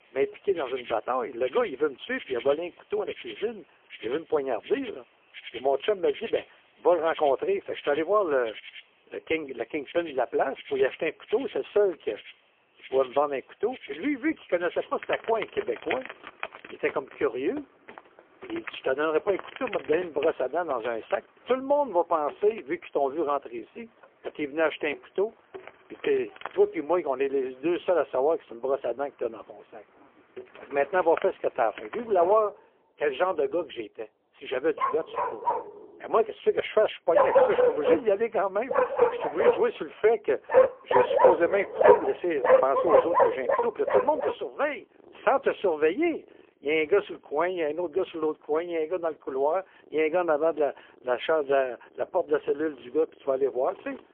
m'impliquer dans une bataille. Le gars, il veut me tuer, puis il a volé un couteau à la cuisine, puis il veut me poignarder, là. Puis mon chum m'a dit, ben, va le rencontrer. Fait que je suis allé voir le, le, king, le Kingpin de la place pour y acheter un couteau. C'est le seul que qui pouvait me vendre un couteau, puis lui vu qu'il connaissait pas c'était quoi un québécois, il était comme curieux, il dit je te donnerai pas un couteau, mais je vais te donner une brosse à dents dans un sac, puis tout le monde va penser vu qu'ils t'ont vu rentrer ici que tu es venu acheter un couteau, puis t'es, toi et toi puis moi qu'on est les deux seuls à savoir que c'est une brosse à dents que tu as dans ton sac. Fait que maintenant va faire ce que tu as fait. Lui il voulait voir quel genre de gars que j'étais. Si j'avais du gars, tu pas. Mais moi qu'est-ce que je fais, que je, fasse? je suis avec ça, je suis obligé d'y aller quand même. Puis je suis obligé de jouer sur le fait que j'ai supposément un couteau pour laisser penser aux autres que j'ai un couteau. Puis là, tout le monde te surveille sans te surveiller. Il y a un gars sur le coin, il y a un autre gars sur l'autre coin, il y a un gars dans le couloir, il y a un gars en avant de la, de, la chambre, de, la, de la porte de la cellule du gars que tu vas aller voir, tu sais.